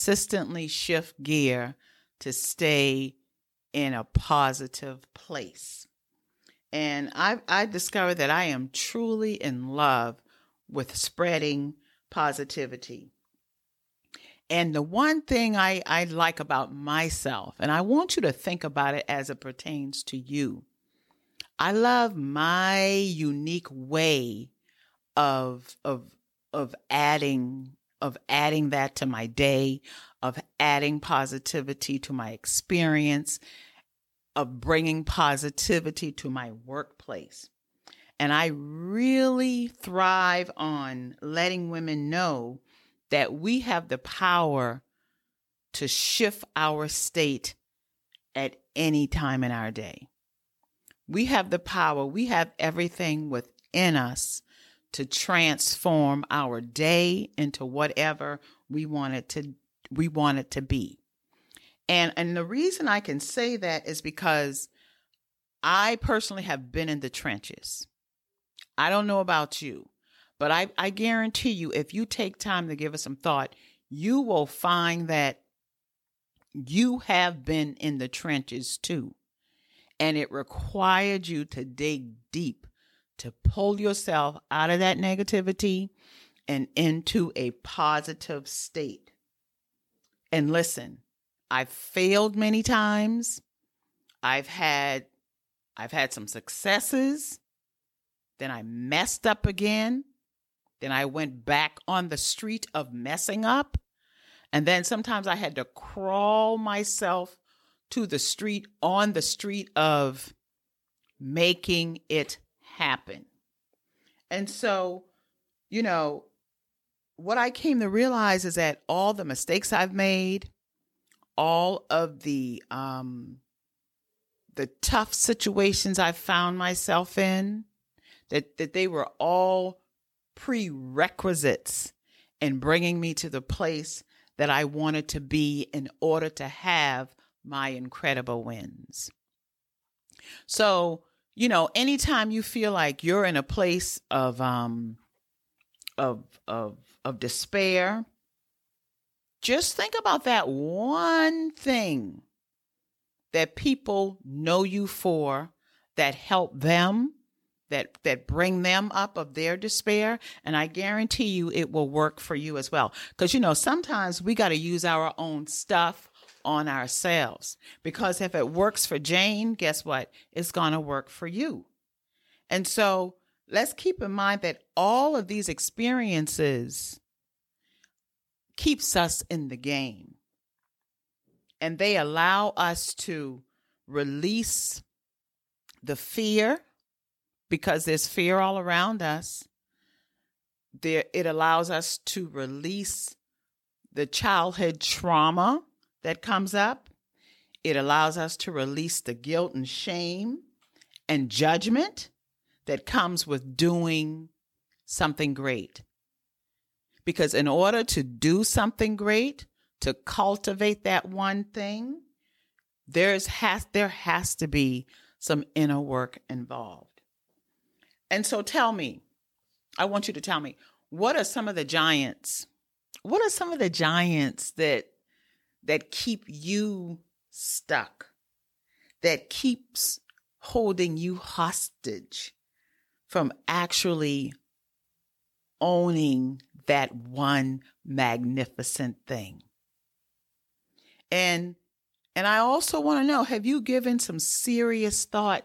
shift gear to stay in a positive place. And I discovered that I am truly in love with spreading positivity. And the one thing I I like about myself, and I want you to think about it as it pertains to you. I love my unique way of, of, of adding, of adding that to my day, of adding positivity to my experience, of bringing positivity to my workplace. And I really thrive on letting women know that we have the power to shift our state at any time in our day. We have the power, we have everything within us to transform our day into whatever we want it to, we want it to be. And, and the reason I can say that is because I personally have been in the trenches. I don't know about you. But I I guarantee you, if you take time to give us some thought, you will find that you have been in the trenches too. And it required you to dig deep to pull yourself out of that negativity and into a positive state. And listen, I've failed many times. I've had, I've had some successes. Then I messed up again. Then I went back on the street of messing up. And then sometimes I had to crawl myself to the street on the street of making it happen. And so, you know, what I came to realize is that all the mistakes I've made, all of the, um, the tough situations I found myself in, that, that they were all prerequisites in bringing me to the place that i wanted to be in order to have my incredible wins so you know anytime you feel like you're in a place of um of of of despair just think about that one thing that people know you for that help them that that bring them up of their despair and I guarantee you it will work for you as well because you know sometimes we got to use our own stuff on ourselves because if it works for Jane guess what it's going to work for you and so let's keep in mind that all of these experiences keeps us in the game and they allow us to release the fear because there's fear all around us. There, it allows us to release the childhood trauma that comes up. It allows us to release the guilt and shame and judgment that comes with doing something great. Because in order to do something great, to cultivate that one thing, there's has, there has to be some inner work involved. And so tell me. I want you to tell me, what are some of the giants? What are some of the giants that that keep you stuck? That keeps holding you hostage from actually owning that one magnificent thing. And and I also want to know, have you given some serious thought